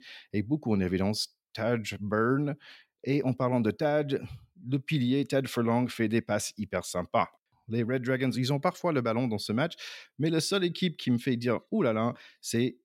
est beaucoup en évidence, Tad Byrne. Et en parlant de Tad, le pilier Tad Furlong fait des passes hyper sympas. Les Red Dragons, ils ont parfois le ballon dans ce match, mais la seule équipe qui me fait dire oulala, c'est